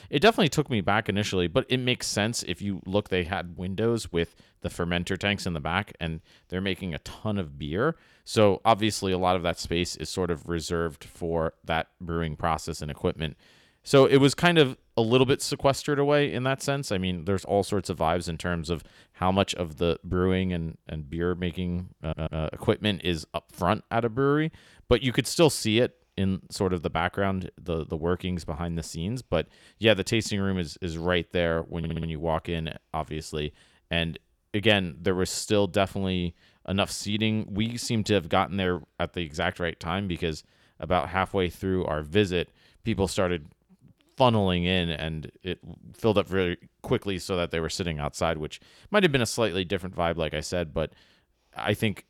it definitely took me back initially. But it makes sense if you look, they had windows with the fermenter tanks in the back, and they're making a ton of beer. So obviously, a lot of that space is sort of reserved for that brewing process and equipment. So it was kind of a little bit sequestered away in that sense. I mean, there's all sorts of vibes in terms of. How much of the brewing and, and beer making uh, equipment is up front at a brewery, but you could still see it in sort of the background, the the workings behind the scenes. But yeah, the tasting room is is right there when you walk in, obviously. And again, there was still definitely enough seating. We seem to have gotten there at the exact right time because about halfway through our visit, people started. Funneling in, and it filled up very quickly so that they were sitting outside, which might have been a slightly different vibe, like I said, but I think